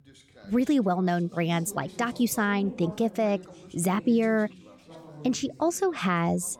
really well-known brands like DocuSign, Thinkific, Zapier, and she also has